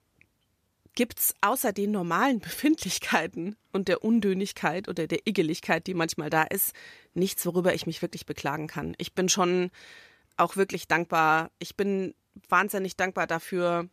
gibt es außer den normalen Befindlichkeiten und der Undönigkeit oder der Igeligkeit, die manchmal da ist, nichts, worüber ich mich wirklich beklagen kann. Ich bin schon auch wirklich dankbar, ich bin wahnsinnig dankbar dafür,